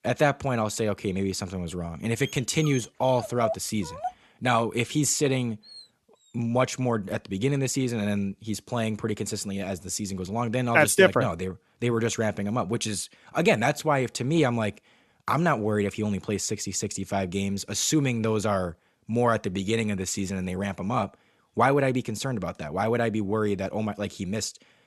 at that point I'll say okay, maybe something was wrong. And if it continues all throughout the season. Now, if he's sitting much more at the beginning of the season and then he's playing pretty consistently as the season goes along, then I'll that's just say, like, no, they're they were just ramping him up which is again that's why if to me I'm like I'm not worried if he only plays 60 65 games assuming those are more at the beginning of the season and they ramp him up why would I be concerned about that why would I be worried that oh my like he missed